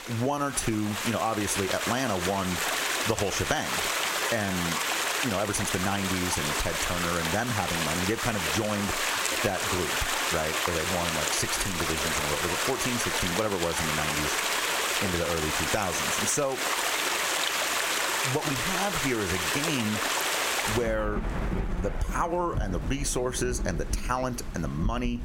one or two. You know, obviously Atlanta won the whole shebang. And you know, ever since the '90s and Ted Turner and them having money, they've kind of joined that group, right? Where they won like 16 divisions in a row. Was it 14, 16, whatever it was in the '90s? Into the early 2000s. And so, what we have here is a game where the power and the resources and the talent and the money